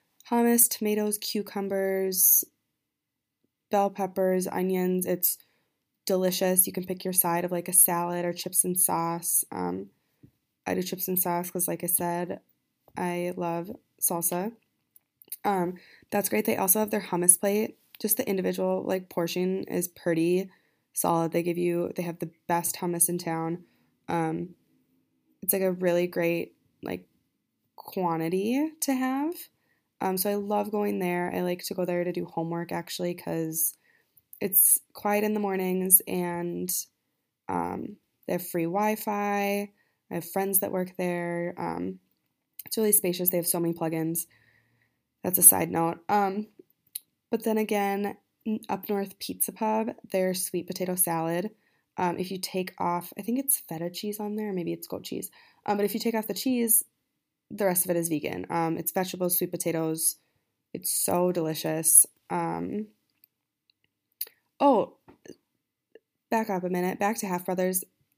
hummus, tomatoes, cucumbers bell peppers onions it's delicious you can pick your side of like a salad or chips and sauce um, i do chips and sauce because like i said i love salsa um, that's great they also have their hummus plate just the individual like portion is pretty solid they give you they have the best hummus in town um, it's like a really great like quantity to have um, so I love going there. I like to go there to do homework actually, cause it's quiet in the mornings, and um, they have free Wi-Fi. I have friends that work there. Um, it's really spacious. They have so many plugins. That's a side note. Um, but then again, up north pizza pub, their sweet potato salad. Um, if you take off, I think it's feta cheese on there. Maybe it's goat cheese. Um, but if you take off the cheese. The rest of it is vegan um it's vegetables sweet potatoes it's so delicious um oh back up a minute back to half brothers